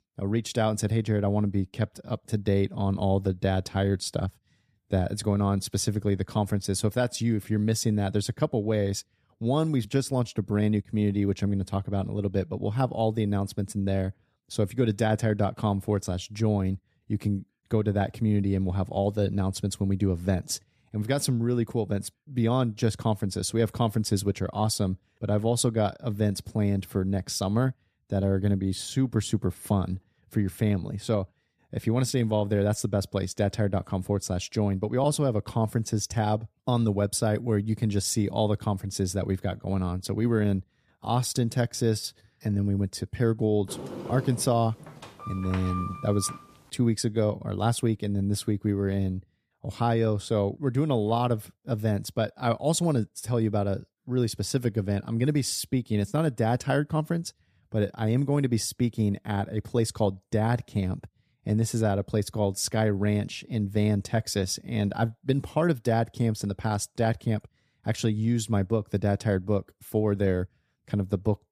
reached out and said, hey Jared, I want to be kept up to date on all the dad tired stuff that is going on, specifically the conferences. So if that's you, if you're missing that, there's a couple ways. One, we've just launched a brand new community, which I'm going to talk about in a little bit, but we'll have all the announcements in there. So if you go to dadtired.com forward slash join, you can go to that community and we'll have all the announcements when we do events. And we've got some really cool events beyond just conferences. So we have conferences which are awesome, but I've also got events planned for next summer that are going to be super, super fun for your family. So if you want to stay involved there, that's the best place, dadtired.com forward slash join. But we also have a conferences tab on the website where you can just see all the conferences that we've got going on. So we were in Austin, Texas, and then we went to Pear Golds, Arkansas, and then that was two weeks ago or last week. And then this week we were in... Ohio. So we're doing a lot of events, but I also want to tell you about a really specific event. I'm going to be speaking. It's not a Dad Tired conference, but I am going to be speaking at a place called Dad Camp. And this is at a place called Sky Ranch in Van, Texas. And I've been part of Dad Camps in the past. Dad Camp actually used my book, the Dad Tired book, for their kind of the book